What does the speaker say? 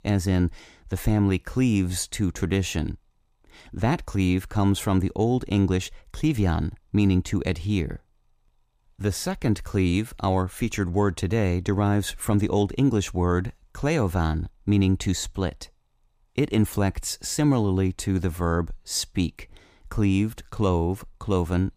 as in the family cleaves to tradition. That cleave comes from the Old English cleavian, meaning to adhere the second cleave our featured word today derives from the old english word cleovan meaning to split it inflects similarly to the verb speak cleaved clove cloven